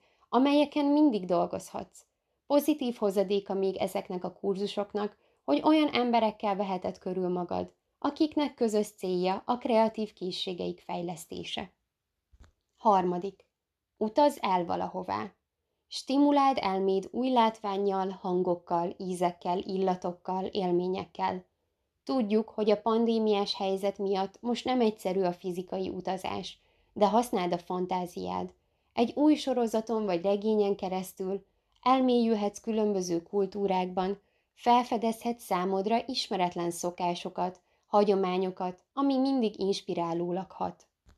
amelyeken mindig dolgozhatsz. Pozitív hozadéka még ezeknek a kurzusoknak, hogy olyan emberekkel veheted körül magad, akiknek közös célja a kreatív készségeik fejlesztése. Harmadik. Utaz el valahová. Stimuláld elméd új látványjal, hangokkal, ízekkel, illatokkal, élményekkel. Tudjuk, hogy a pandémiás helyzet miatt most nem egyszerű a fizikai utazás, de használd a fantáziád. Egy új sorozaton vagy regényen keresztül elmélyülhetsz különböző kultúrákban, Felfedezhet számodra ismeretlen szokásokat, hagyományokat, ami mindig inspiráló lakhat.